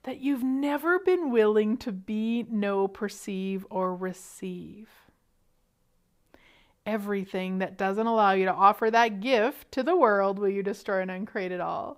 that you've never been willing to be, know, perceive, or receive? Everything that doesn't allow you to offer that gift to the world will you destroy and uncreate it all.